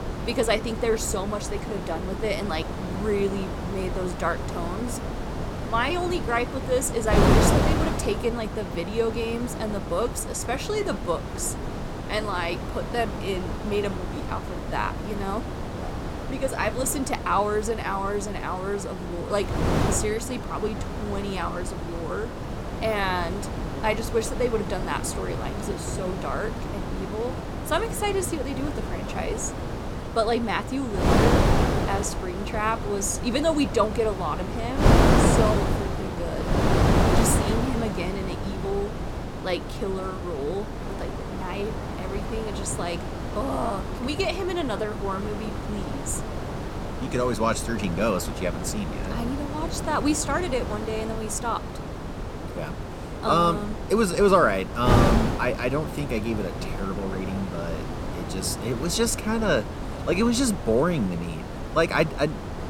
because I think there's so much they could have done with it and like really made those dark tones. My only gripe with this is I wish that they would have taken like the video games and the books, especially the books, and like put them in made a movie off of that, you know. Yeah, because I've listened to hours and hours and hours of lore. like, seriously, probably 20 hours of lore. And I just wish that they would have done that storyline because it's so dark and evil. So, I'm excited to see what they do with the franchise. But, like, Matthew Lillard as Springtrap was, even though we don't get a lot of him, so freaking good. Just seeing him again in an evil, like, killer role with, like, the knife and everything. It's just like, oh, Can we get him in another horror movie, please? You could always watch 13 Ghosts, which you haven't seen yet. I need to watch that. We started it one day and then we stopped. Yeah. Um, um it was it was all right um i i don't think i gave it a terrible rating but it just it was just kind of like it was just boring to me like i